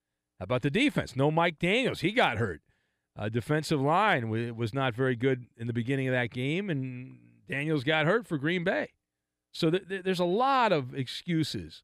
about the defense? No, Mike Daniels. He got hurt. Uh, defensive line was not very good in the beginning of that game. And. Daniels got hurt for Green Bay. So th- th- there's a lot of excuses